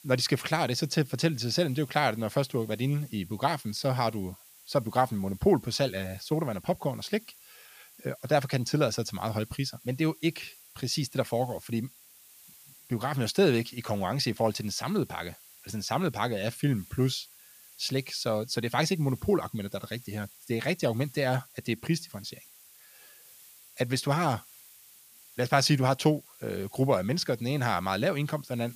når de skal forklare det, så fortæller de sig selv, men det er jo klart, at når først du har været inde i biografen, så, har du, så er biografen monopol på salg af sodavand og popcorn og slik, og derfor kan den tillade sig til meget høje priser. Men det er jo ikke præcis det, der foregår, fordi biografen er jo stadigvæk i konkurrence i forhold til den samlede pakke. Altså den samlede pakke er film plus slik, så, så det er faktisk ikke monopolargumentet, der er det rigtige her. Det rigtige argument det er, at det er prisdifferenciering at hvis du har lad os bare sige at du har to øh, grupper af mennesker, den ene har meget lav indkomst